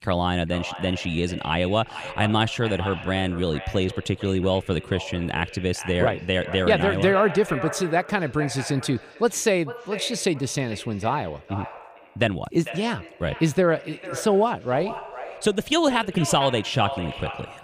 Carolina than she, than she is in Iowa. I'm not sure that her brand really plays particularly well for the Christian activists there. Right. There, there Yeah, they're there different. But so that kind of brings us into let's say let's just say DeSantis wins Iowa. Mm-hmm. Then what is yeah right is there a, so what right so the field would have to consolidate shockingly quickly.